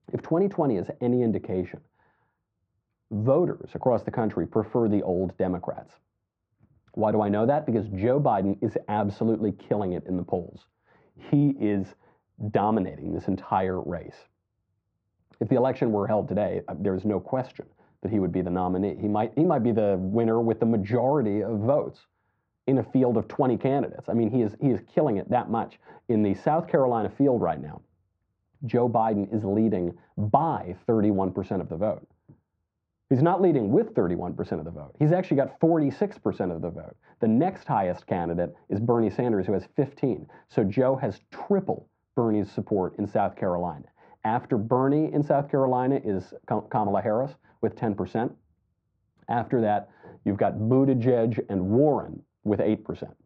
If 2020 is any indication. Voters across the country prefer the old Democrats. Why do I know that? Because Joe Biden is absolutely killing it in the polls. He is dominating this entire race. If the election were held today, there is no question that he would be the nominee. He might, he might be the winner with the majority of votes in a field of 20 candidates. I mean, he is he is killing it that much. In the South Carolina field right now, Joe Biden is leading by 31% of the vote. He's not leading with 31 percent of the vote. He's actually got 46 percent of the vote. The next highest candidate is Bernie Sanders, who has 15. So Joe has triple Bernie's support in South Carolina. After Bernie in South Carolina is Kamala Harris with 10 percent. After that, you've got Buttigieg and Warren with eight percent.